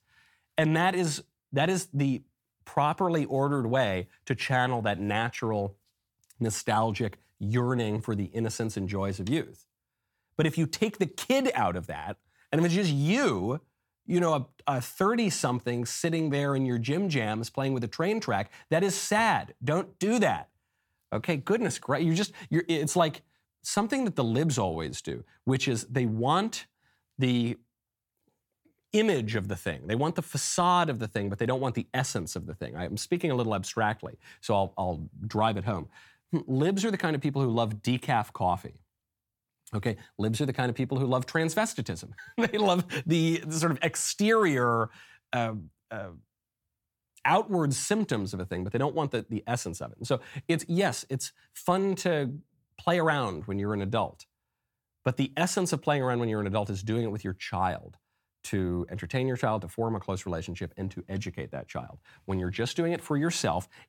And that is, that is the properly ordered way to channel that natural nostalgic yearning for the innocence and joys of youth. But if you take the kid out of that, and if it's just you, you know, a thirty-something sitting there in your gym jams playing with a train track, that is sad. Don't do that. Okay, goodness, great. You just, you're, it's like something that the libs always do, which is they want the image of the thing, they want the facade of the thing, but they don't want the essence of the thing. I'm speaking a little abstractly, so I'll, I'll drive it home. Libs are the kind of people who love decaf coffee okay libs are the kind of people who love transvestitism they love the, the sort of exterior uh, uh, outward symptoms of a thing but they don't want the, the essence of it and so it's yes it's fun to play around when you're an adult but the essence of playing around when you're an adult is doing it with your child to entertain your child to form a close relationship and to educate that child when you're just doing it for yourself